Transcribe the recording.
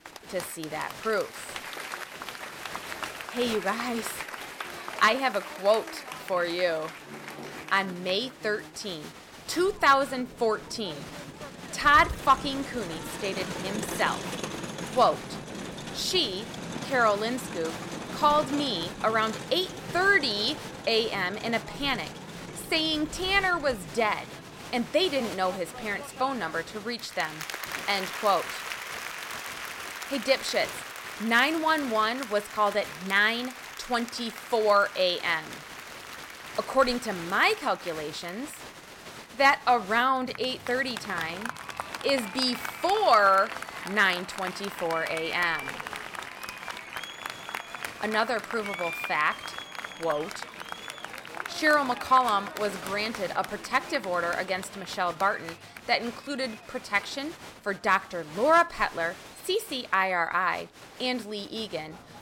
to see that proof. Hey, you guys, I have a quote for you. On May 13, 2014, Todd fucking Cooney stated himself, quote, She, Carol Linskoog, called me around 8.30 a.m. in a panic, saying Tanner was dead, and they didn't know his parents' phone number to reach them end quote Hey dipshits 911 was called at 9:24 a.m. According to my calculations that around 8:30 time is before 9:24 a.m. Another provable fact quote Cheryl McCollum was granted a protective order against Michelle Barton that included protection for Dr. Laura Petler, CCIRI, and Lee Egan,